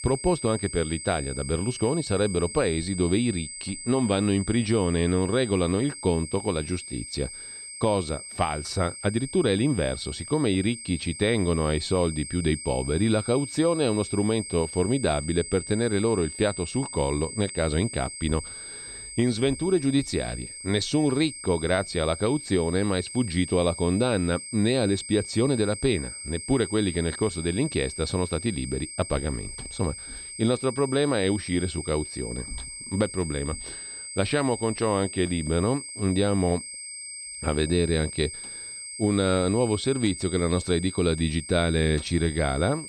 proposto anche per l'Italia da Berlusconi, sarebbero paesi dove i ricchi non vanno in prigione e non regolano il conto con la giustizia. Cosa falsa, addirittura è l'inverso, siccome i ricchi ci tengono ai soldi più dei poveri, la cauzione è uno strumento formidabile per tenere loro il fiato sul collo nel caso incappino. In sventure giudiziarie. Nessun ricco, grazie alla cauzione, è mai sfuggito alla condanna, né all'espiazione della pena, neppure quelli che, nel corso dell'inchiesta, sono stati liberi a pagamento. Insomma, il nostro problema è uscire su cauzione, un bel problema. Lasciamo con ciò anche libero, andiamo a vedere anche un nuovo servizio che la nostra edicola digitale ci regala.